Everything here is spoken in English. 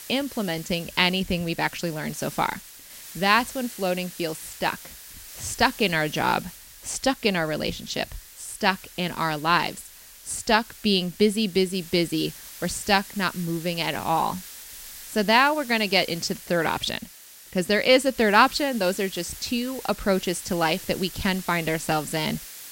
implementing anything we've actually learned so far. That's when floating feels stuck, stuck in our job, stuck in our relationship, stuck in our lives, stuck being busy, busy, busy, or stuck not moving at all. So, now we're going to get into the third option because there is a third option. Those are just two approaches to life that we can find ourselves in.